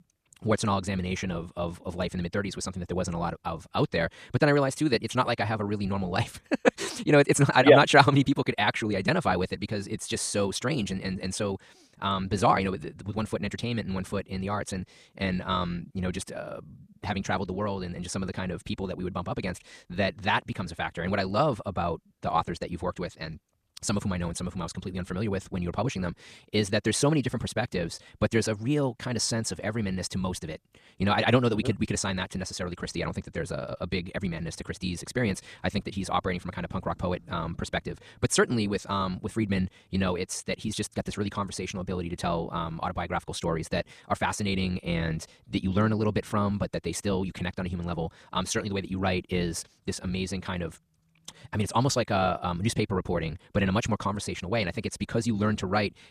what's in all examination of, of, of life in the mid thirties was something that there wasn't a lot of, of out there. But then I realized too that it's not like I have a really normal life. you know, it, it's not, I, yeah. I'm not sure how many people could actually identify with it because it's just so strange and and and so um, bizarre. You know, with, with one foot in entertainment and one foot in the arts, and and um, you know, just uh, having traveled the world and, and just some of the kind of people that we would bump up against that that becomes a factor. And what I love about the authors that you've worked with, and some of whom I know, and some of whom I was completely unfamiliar with when you were publishing them. Is that there's so many different perspectives, but there's a real kind of sense of everymanness to most of it. You know, I, I don't know that we mm-hmm. could we could assign that to necessarily Christie. I don't think that there's a a big everymanness to Christie's experience. I think that he's operating from a kind of punk rock poet um, perspective. But certainly with um, with Friedman, you know, it's that he's just got this really conversational ability to tell um, autobiographical stories that are fascinating and that you learn a little bit from, but that they still you connect on a human level. Um, certainly, the way that you write is this amazing kind of I mean, it's almost like a uh, um, newspaper reporting, but in a much more conversational way. And I think it's because you learn to write